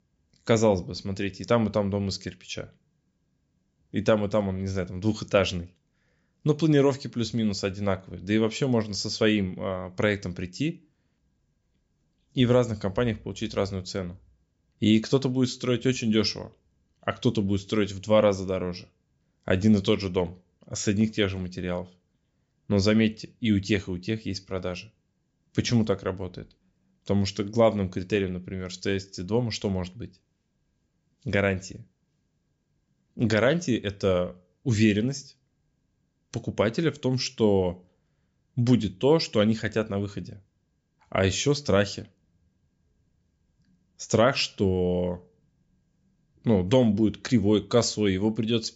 Казалось бы, смотрите, и там, и там дом из кирпича. И там, и там он, не знаю, там двухэтажный. Но планировки плюс-минус одинаковые. Да и вообще можно со своим э, проектом прийти и в разных компаниях получить разную цену. И кто-то будет строить очень дешево, а кто-то будет строить в два раза дороже. Один и тот же дом, а с одних и тех же материалов. Но заметьте, и у тех, и у тех есть продажи. Почему так работает? Потому что главным критерием, например, в тесте дома что может быть? Гарантия. Гарантии – это уверенность покупателя в том, что будет то, что они хотят на выходе. А еще страхи. Страх, что ну, дом будет кривой, косой, его придется